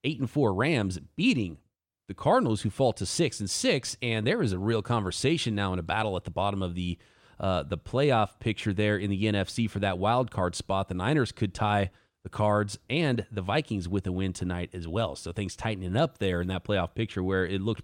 eight and four Rams beating. Cardinals who fall to 6 and 6 and there is a real conversation now in a battle at the bottom of the uh the playoff picture there in the NFC for that wild card spot the Niners could tie the cards and the Vikings with a win tonight as well so things tightening up there in that playoff picture where it looked